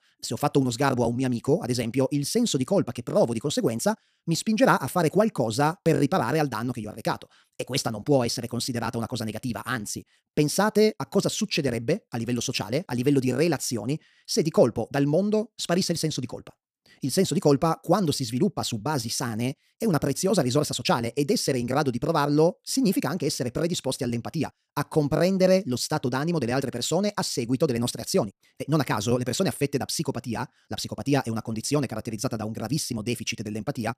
Se ho fatto uno sgarbo a un mio amico, ad esempio, il senso di colpa che provo di conseguenza mi spingerà a fare qualcosa per riparare al danno che io ho arrecato. E questa non può essere considerata una cosa negativa, anzi, pensate a cosa succederebbe a livello sociale, a livello di relazioni se di colpo dal mondo sparisse il senso di colpa. Il senso di colpa, quando si sviluppa su basi sane, è una preziosa risorsa sociale ed essere in grado di provarlo significa anche essere predisposti all'empatia, a comprendere lo stato d'animo delle altre persone a seguito delle nostre azioni. E non a caso le persone affette da psicopatia la psicopatia è una condizione caratterizzata da un gravissimo deficit dell'empatia,